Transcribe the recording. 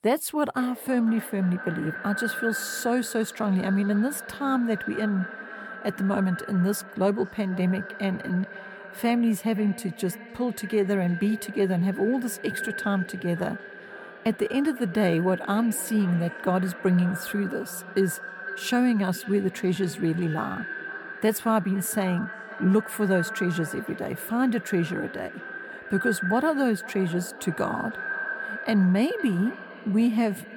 That's what I firmly, firmly believe. I just feel so, so strongly. I mean, in this time that we're in at the moment, in this global pandemic and in Families having to just pull together and be together and have all this extra time together. At the end of the day, what I'm seeing that God is bringing through this is showing us where the treasures really lie. That's why I've been saying, look for those treasures every day, find a treasure a day. Because what are those treasures to God? And maybe we have